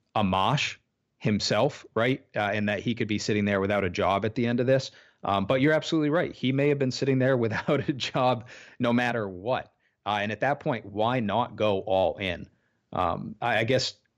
amash himself right uh, and that he could be sitting there without a job at the end of this um, but you're absolutely right he may have been sitting there without a job no matter what uh, and at that point why not go all in um, I, I guess i,